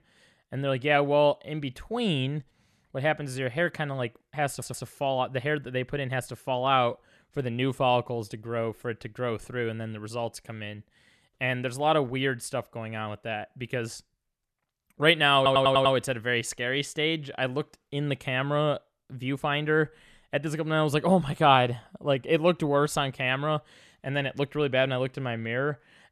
And they're like, yeah, well, in between, what happens is your hair kind of like has to fall out. The hair that they put in has to fall out for the new follicles to grow, for it to grow through. And then the results come in. And there's a lot of weird stuff going on with that because. Right now, it's at a very scary stage. I looked in the camera viewfinder at this couple, and I was like, oh my God, like it looked worse on camera, and then it looked really bad. And I looked in my mirror,